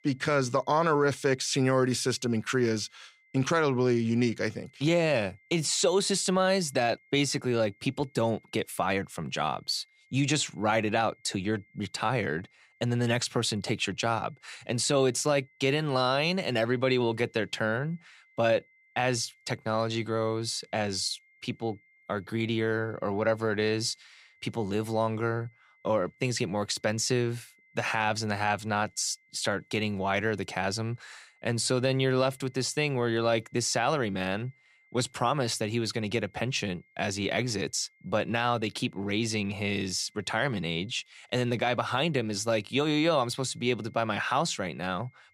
because the honorific seniority system in Korea is incredibly unique, I think. yeah. It's so systemized that basically, like people don't get fired from jobs. You just ride it out till you're retired, and then the next person takes your job. And so it's like, get in line, and everybody will get their turn. But as technology grows, as people are greedier, or whatever it is, people live longer, or things get more expensive, the haves and the have nots start getting wider, the chasm. And so then you're left with this thing where you're like, this salary man was promised that he was going to get a pension as he exits but now they keep raising his retirement age and then the guy behind him is like yo yo yo i'm supposed to be able to buy my house right now